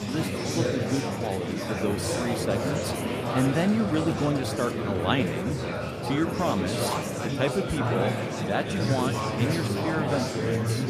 list all of the good qualities of those three segments, and then you're really going to start aligning to your promise the type of people that you want in your sphere of influence